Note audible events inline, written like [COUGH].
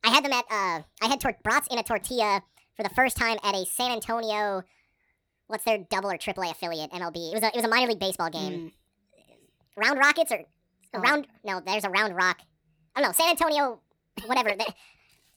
i had them at uh i had tor- brats in a tortilla for the first time at a san antonio what's their double or triple a affiliate mlb it was a it was a minor league baseball game mm. round rockets or oh. round no there's a round rock i don't know san antonio whatever [LAUGHS] they,